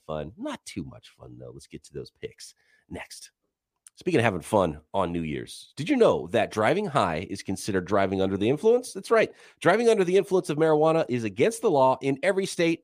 fun. Not too much fun, though. Let's get to those picks next. Speaking of having fun on New Year's, did you know that driving high is considered driving under the influence? That's right. Driving under the influence of marijuana is against the law in every state,